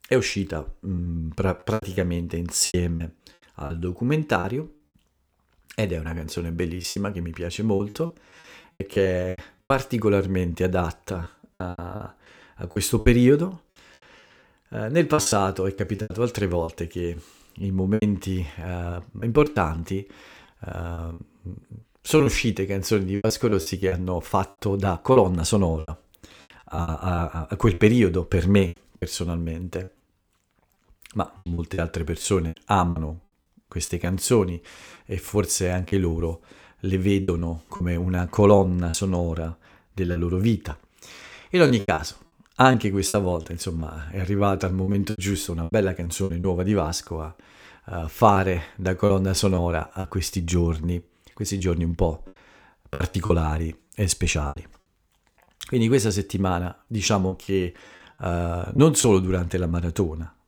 è uscita mh, pra- praticamente insieme. Al documentario ed è una canzone bellissima che mi piace molto e che è particolarmente adatta uh, a questo periodo. Uh, nel passato è capitato altre volte che, in momenti uh, importanti, uh, sono uscite canzoni di Vasco Rossi che hanno fatto da colonna sonora a, a, a quel periodo per me personalmente, ma molte altre persone amano. Queste canzoni, e forse anche loro le vedono come una colonna sonora della loro vita. In ogni caso, anche questa volta, insomma, è arrivata al momento giusto una bella canzone nuova di Vasco a uh, fare da colonna sonora a questi giorni, questi giorni un po' particolari e speciali. Quindi, questa settimana, diciamo che uh, non solo durante la maratona,